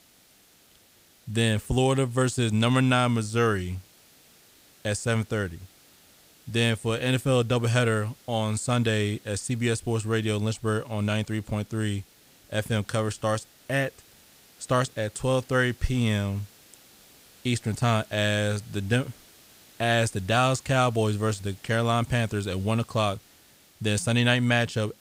then Florida versus number nine Missouri at seven thirty. Then for NFL doubleheader on Sunday at CBS Sports Radio Lynchburg on ninety three point three. FM cover starts at starts at twelve thirty p.m. Eastern time as the as the Dallas Cowboys versus the Carolina Panthers at one o'clock. Then Sunday night matchup